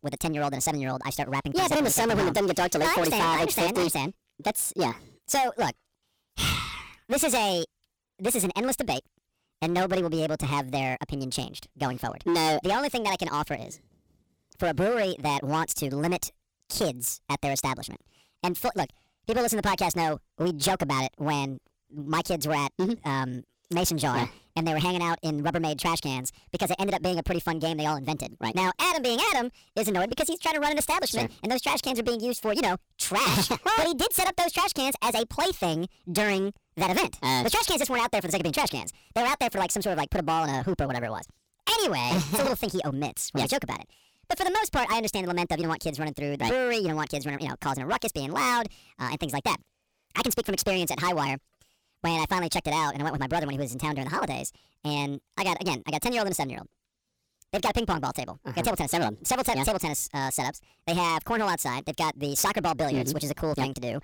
with a ten-year-old and a seven-year-old, I start wrapping. things yeah, up Yeah, but in and the summer when it doesn't get dark till late no, forty-five, I Understand. That's yeah. So, look. This is a this is an endless debate and nobody will be able to have their opinion changed going forward. No. The only thing that I can offer is for a brewery that wants to limit kids at their establishment. And full, look, people who listen to the podcast know we joke about it when my kids were at mm-hmm. um mason jar yeah. and they were hanging out in rubber made trash cans because it ended up being a pretty fun game they all invented right now adam being adam is annoyed because he's trying to run an establishment sure. and those trash cans are being used for you know trash what? but he did set up those trash cans as a plaything during that event uh, those trash cans just weren't out there for the sake of being trash cans they were out there for like some sort of like put a ball in a hoop or whatever it was Anyway, it's a little thing he omits when yes. we joke about it. But for the most part, I understand the lament of you don't want kids running through the right. brewery, you don't want kids running, you know, causing a ruckus, being loud, uh, and things like that. I can speak from experience at Highwire when I finally checked it out, and I went with my brother when he was in town during the holidays. And I got again, I got a ten-year-old and a seven-year-old. They've got a ping pong ball table, uh-huh. got a table tennis, several of them, several te- yeah. table tennis uh, setups. They have cornhole outside. They've got the soccer ball billiards, mm-hmm. which is a cool thing yep. to do.